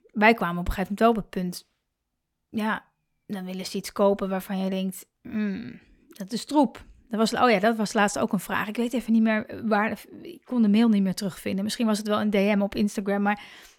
Wij kwamen op een gegeven moment wel op het punt. Ja, dan willen ze iets kopen waarvan je denkt. Mm, dat is troep. Dat was, oh ja, dat was laatst ook een vraag. Ik weet even niet meer waar ik kon de mail niet meer terugvinden. Misschien was het wel een DM op Instagram. Maar